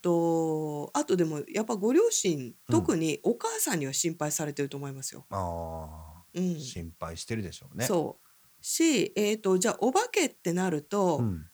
とあとでもやっぱご両親、うん、特にお母さんには心配されてると思いますよ。あーうん、心配してるでしょうね。そうし、えー、とじゃあお化けってなると